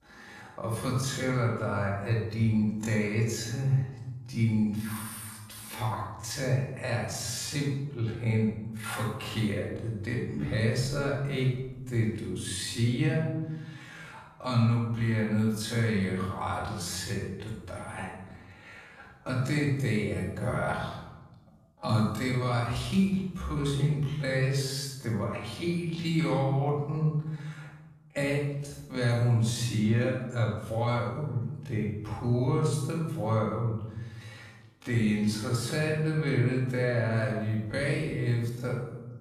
og fortæller dig, at din data, dine fakta er simpelthen forkerte. Det passer ikke, det du siger. Og nu bliver jeg nødt til at rettesætte dig. Og det er det, jeg gør. Og det var helt på sin plads. Det var helt i orden. Alt, hvad hun siger, er vrøvl. Det er pureste vrøvl. Det interessante ved det, det er, at vi bagefter...